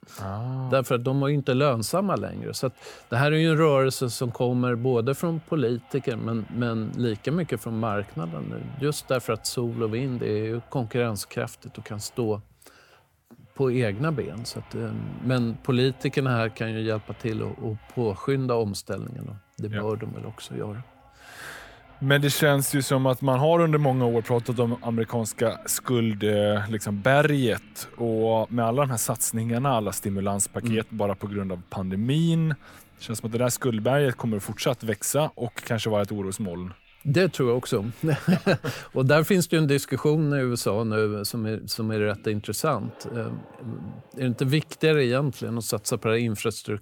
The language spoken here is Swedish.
Därför att de var inte lönsamma längre. Så att, det här är ju en rörelse som kommer både från politiker men, men lika mycket från marknaden nu. just därför att sol och vind är ju konkurrenskraftigt och kan stå på egna ben. Så att, men politikerna här kan ju hjälpa till att, att påskynda omställningen. Och det bör ja. de väl också göra. Men det känns ju som att man har under många år pratat om amerikanska skuldberget. Liksom med alla de här satsningarna, alla stimulanspaket mm. bara på grund av pandemin. Det känns som att det där skuldberget kommer att fortsätta växa och kanske vara ett orosmoln. Det tror jag också. Ja. och Där finns det en diskussion i USA nu som är, som är rätt intressant. Är det inte viktigare egentligen att satsa på det här